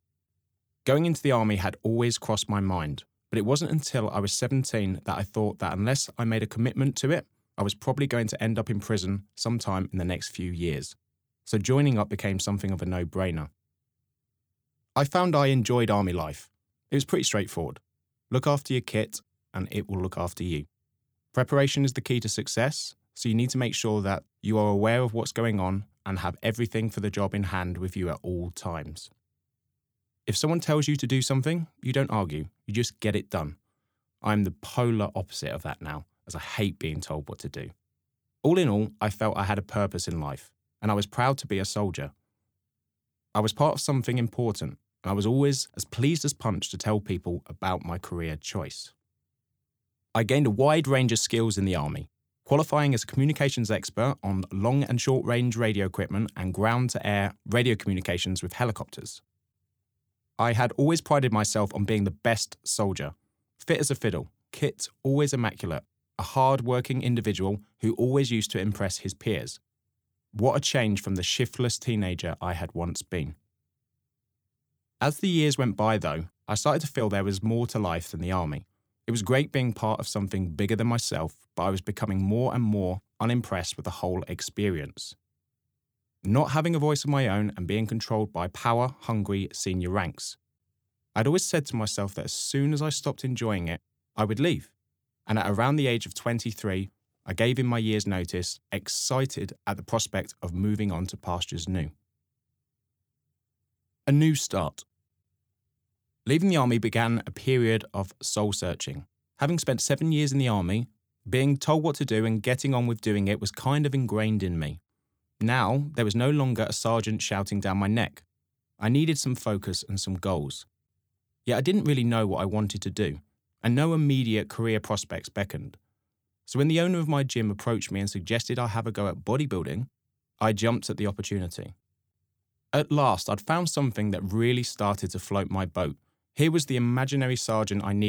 Going into the army had always crossed my mind, but it wasn't until I was 17 that I thought that unless I made a commitment to it, I was probably going to end up in prison sometime in the next few years. So joining up became something of a no brainer. I found I enjoyed army life. It was pretty straightforward look after your kit, and it will look after you. Preparation is the key to success, so you need to make sure that you are aware of what's going on and have everything for the job in hand with you at all times. If someone tells you to do something, you don't argue, you just get it done. I'm the polar opposite of that now. As I hate being told what to do. All in all, I felt I had a purpose in life, and I was proud to be a soldier. I was part of something important, and I was always as pleased as punch to tell people about my career choice. I gained a wide range of skills in the Army, qualifying as a communications expert on long and short range radio equipment and ground to air radio communications with helicopters. I had always prided myself on being the best soldier, fit as a fiddle, kit always immaculate. A hard working individual who always used to impress his peers. What a change from the shiftless teenager I had once been. As the years went by, though, I started to feel there was more to life than the army. It was great being part of something bigger than myself, but I was becoming more and more unimpressed with the whole experience. Not having a voice of my own and being controlled by power hungry senior ranks. I'd always said to myself that as soon as I stopped enjoying it, I would leave. And at around the age of 23, I gave in my year's notice, excited at the prospect of moving on to pastures new. A new start. Leaving the army began a period of soul searching. Having spent 7 years in the army, being told what to do and getting on with doing it was kind of ingrained in me. Now, there was no longer a sergeant shouting down my neck. I needed some focus and some goals. Yet I didn't really know what I wanted to do. And no immediate career prospects beckoned. So, when the owner of my gym approached me and suggested I have a go at bodybuilding, I jumped at the opportunity. At last, I'd found something that really started to float my boat. Here was the imaginary sergeant I